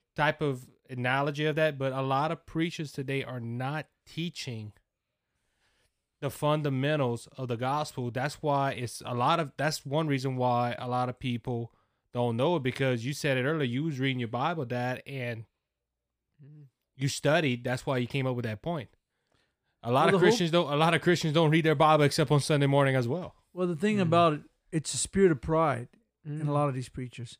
type of analogy of that. But a lot of preachers today are not teaching the fundamentals of the gospel. That's why it's a lot of that's one reason why a lot of people don't know it because you said it earlier, you was reading your Bible, Dad, and mm-hmm. You studied, that's why you came up with that point. A lot well, of Christians don't a lot of Christians don't read their Bible except on Sunday morning as well. Well, the thing mm-hmm. about it, it's a spirit of pride mm-hmm. in a lot of these preachers.